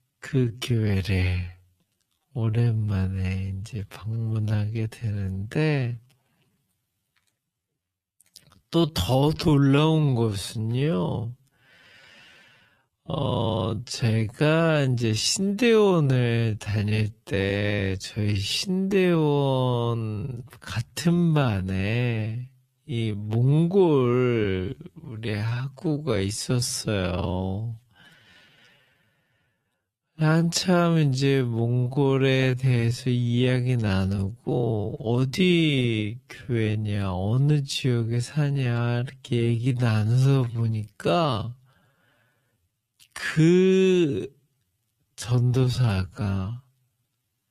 그 기회를 오랜만에 이제 방문하게 되는데, 또더 놀라운 것은요, 어, 제가 이제 신대원을 다닐 때, 저희 신대원 같은 반에 이 몽골 우리 학우가 있었어요. 한참 이제 몽골에 대해서 이야기 나누고, 어디 교회냐, 어느 지역에 사냐, 이렇게 얘기 나누다 보니까, 그 전도사가